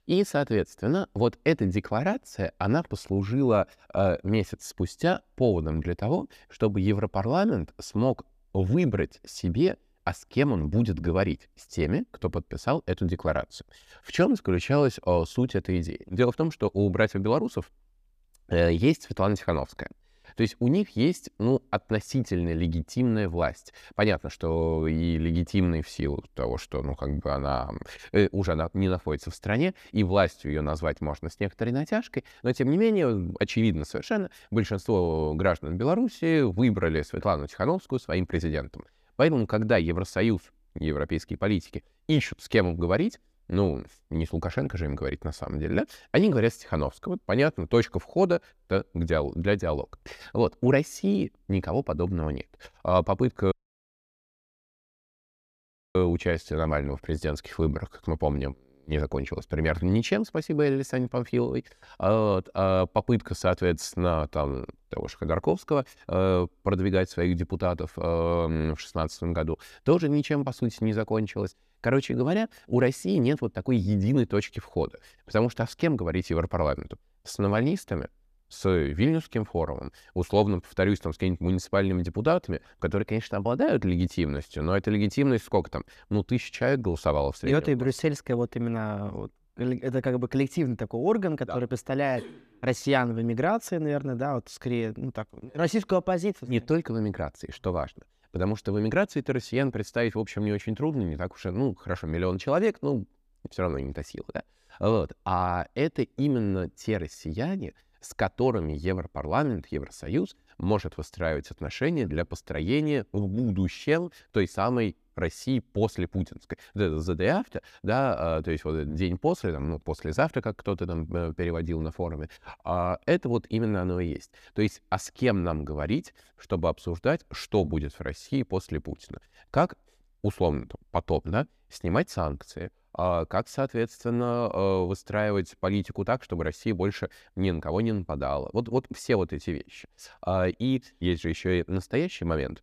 И, соответственно, вот эта декларация, она послужила э, месяц спустя поводом для того, чтобы Европарламент смог выбрать себе, а с кем он будет говорить, с теми, кто подписал эту декларацию. В чем заключалась э, суть этой идеи? Дело в том, что у братьев белорусов э, есть Светлана Тихановская. То есть у них есть ну, относительно легитимная власть. Понятно, что и легитимная в силу того, что ну как бы она э, уже не находится в стране, и властью ее назвать можно с некоторой натяжкой, но тем не менее, очевидно совершенно, большинство граждан Беларуси выбрали Светлану Тихановскую своим президентом. Поэтому, когда Евросоюз, европейские политики ищут, с кем обговорить ну, не с Лукашенко же им говорить на самом деле, да? Они говорят с Тихановского. Понятно, точка входа это для диалога. Вот, у России никого подобного нет. А попытка участия Навального в президентских выборах, как мы помним, не закончилось примерно ничем, спасибо Элисане Памфиловой. А, вот, а попытка, соответственно, там, того же Хагарковского э, продвигать своих депутатов э, в 2016 году тоже ничем, по сути, не закончилась. Короче говоря, у России нет вот такой единой точки входа. Потому что а с кем говорить Европарламенту? С навальнистами с вильнюсским форумом, условно, повторюсь, там, с какими-нибудь муниципальными депутатами, которые, конечно, обладают легитимностью, но эта легитимность сколько там? Ну, тысяча человек голосовало в среднем. И году. это и Брюссельская вот именно... Вот, это как бы коллективный такой орган, который да. представляет россиян в эмиграции, наверное, да, вот скорее, ну, так, российскую оппозицию. Скорее. Не только в эмиграции, что важно. Потому что в эмиграции это россиян представить, в общем, не очень трудно, не так уж и, ну, хорошо, миллион человек, ну все равно им та сила, да? Вот. А это именно те россияне... С которыми Европарламент, Евросоюз может выстраивать отношения для построения в будущем той самой России после Путинской. The, the day after, да, то есть, вот день после, там, ну послезавтра, как кто-то там переводил на форуме, это вот именно оно и есть. То есть, а с кем нам говорить, чтобы обсуждать, что будет в России после Путина? Как условно потом, да? снимать санкции, а как, соответственно, выстраивать политику так, чтобы Россия больше ни на кого не нападала. Вот, вот все вот эти вещи. И есть же еще и настоящий момент,